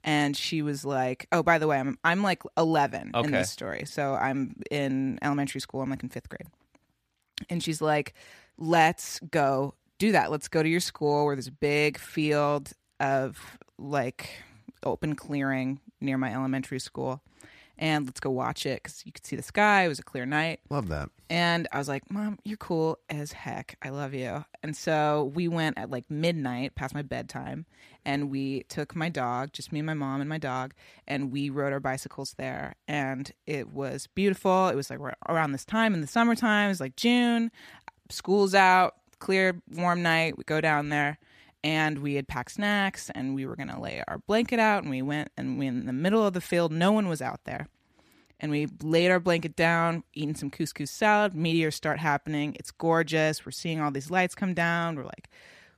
and she was like, "Oh, by the way, I'm I'm like 11 okay. in this story, so I'm in elementary school. I'm like in fifth grade." And she's like, "Let's go do that. Let's go to your school where there's a big field of like." Open clearing near my elementary school, and let's go watch it because you could see the sky. It was a clear night. Love that. And I was like, Mom, you're cool as heck. I love you. And so we went at like midnight past my bedtime and we took my dog, just me and my mom and my dog, and we rode our bicycles there. And it was beautiful. It was like we're around this time in the summertime, it was like June, school's out, clear, warm night. We go down there. And we had packed snacks and we were gonna lay our blanket out and we went and we in the middle of the field, no one was out there. And we laid our blanket down, eating some couscous salad, meteors start happening, it's gorgeous. We're seeing all these lights come down, we're like